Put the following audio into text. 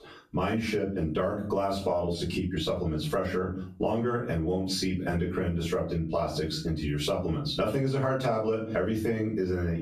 mine ship in dark glass bottles to keep your supplements fresher longer and won't seep endocrine disrupting plastics into your supplements nothing is a hard tablet everything is in an